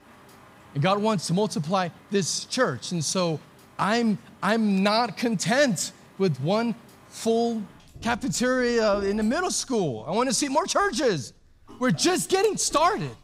and god wants to multiply this church and so i'm i'm not content with one full cafeteria in the middle school i want to see more churches we're just getting started